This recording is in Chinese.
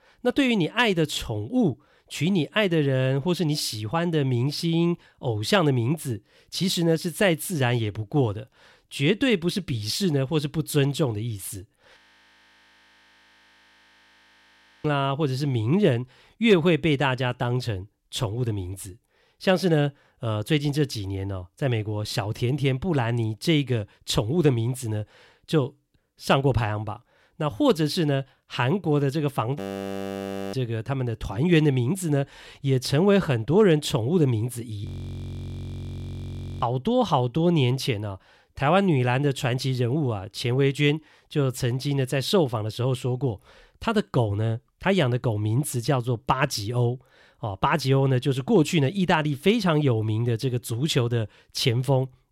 。那对于你爱的宠物取你爱的人或是你喜欢的明星偶像的名字，其实呢是再自然也不过的。绝对不是鄙视呢，或是不尊重的意思。星啦，或者是名人，越会被大家当成宠物的名字。像是呢，呃，最近这几年哦，在美国，小甜甜布兰妮这个宠物的名字呢，就上过排行榜。那或者是呢，韩国的这个防弹这个他们的团员的名字呢，也成为很多人宠物的名字一好多好多年前呢、啊。台湾女篮的传奇人物啊，钱薇娟就曾经呢在受访的时候说过，她的狗呢，她养的狗名字叫做巴吉欧哦，巴吉欧呢就是过去呢意大利非常有名的这个足球的前锋